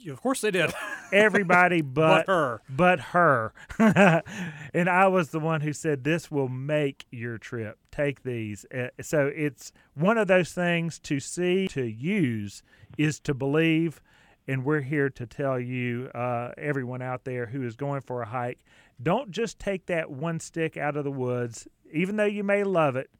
Y- of course they did. Everybody but, but her, but her, and I was the one who said this will make your trip. Take these, uh, so it's one of those things to see, to use, is to believe, and we're here to tell you, uh, everyone out there who is going for a hike, don't just take that one stick out of the woods, even though you may love it.